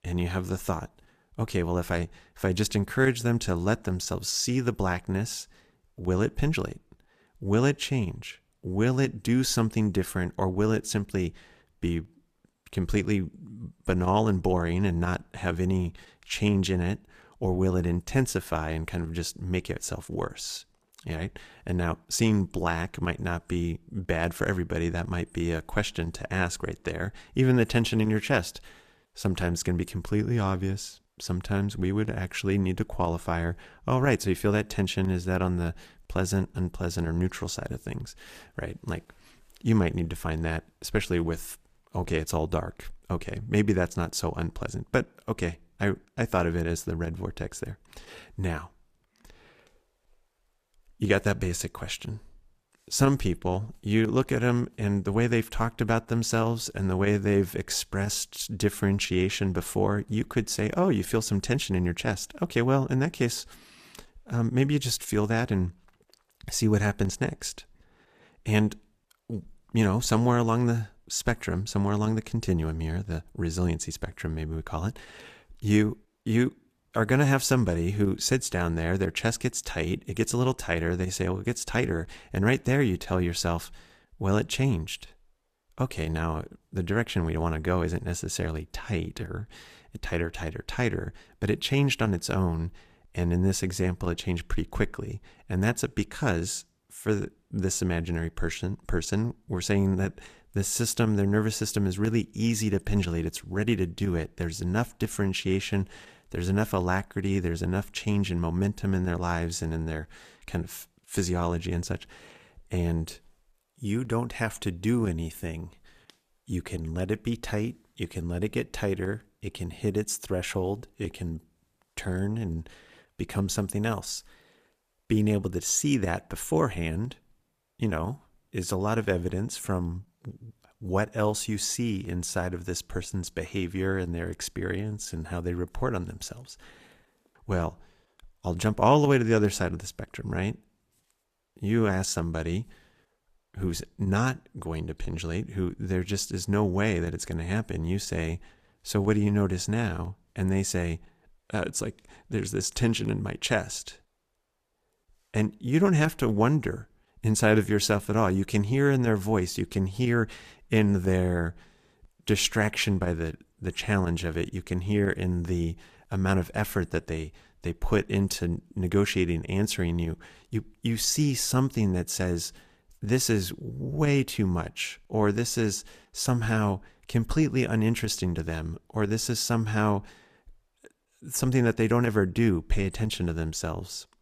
And you have the thought, okay. Well, if I if I just encourage them to let themselves see the blackness, will it pendulate? Will it change? Will it do something different, or will it simply be completely banal and boring and not have any change in it? Or will it intensify and kind of just make itself worse? All right. And now, seeing black might not be bad for everybody. That might be a question to ask right there. Even the tension in your chest. Sometimes it's going to be completely obvious. Sometimes we would actually need a qualifier. All oh, right, so you feel that tension. Is that on the pleasant, unpleasant, or neutral side of things? Right? Like you might need to find that, especially with, okay, it's all dark. Okay, maybe that's not so unpleasant, but okay, I, I thought of it as the red vortex there. Now, you got that basic question. Some people, you look at them and the way they've talked about themselves and the way they've expressed differentiation before, you could say, Oh, you feel some tension in your chest. Okay, well, in that case, um, maybe you just feel that and see what happens next. And, you know, somewhere along the spectrum, somewhere along the continuum here, the resiliency spectrum, maybe we call it, you, you. Are Going to have somebody who sits down there, their chest gets tight, it gets a little tighter. They say, Well, it gets tighter, and right there, you tell yourself, Well, it changed. Okay, now the direction we want to go isn't necessarily tight or tighter, tighter, tighter, but it changed on its own. And in this example, it changed pretty quickly. And that's because for this imaginary person, we're saying that the system, their nervous system, is really easy to pendulate, it's ready to do it, there's enough differentiation. There's enough alacrity. There's enough change in momentum in their lives and in their kind of physiology and such. And you don't have to do anything. You can let it be tight. You can let it get tighter. It can hit its threshold. It can turn and become something else. Being able to see that beforehand, you know, is a lot of evidence from what else you see inside of this person's behavior and their experience and how they report on themselves? well, i'll jump all the way to the other side of the spectrum, right? you ask somebody who's not going to pendulate, who there just is no way that it's going to happen, you say, so what do you notice now? and they say, oh, it's like there's this tension in my chest. and you don't have to wonder inside of yourself at all. you can hear in their voice, you can hear, in their distraction by the, the challenge of it, you can hear in the amount of effort that they, they put into negotiating, answering you, you, you see something that says, This is way too much, or this is somehow completely uninteresting to them, or this is somehow something that they don't ever do, pay attention to themselves.